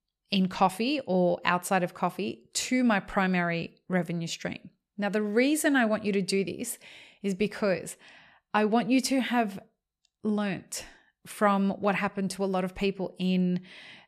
in coffee or outside of coffee to my primary revenue stream. now, the reason i want you to do this is because, i want you to have learnt from what happened to a lot of people in